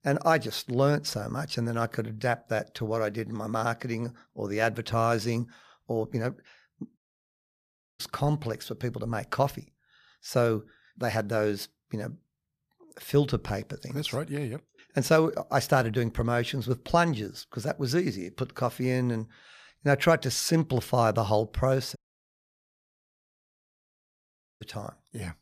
And I just learned so much. And then I could adapt that to what I did in my marketing or the advertising or, you know, was complex for people to make coffee. So they had those, you know, filter paper things. That's right. Yeah. yeah. And so I started doing promotions with plungers because that was easy. You put coffee in and, you know, I tried to simplify the whole process. the time, yeah.